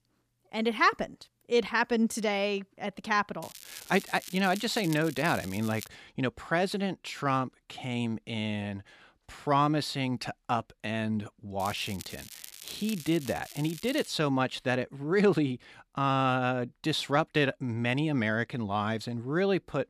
and it happened. It happened today at the Capitol. I, I you know I just say no doubt. I mean like you know President Trump came in. Promising to upend Washington, he did that, and he did it so much that it really uh, disrupted many American lives and really put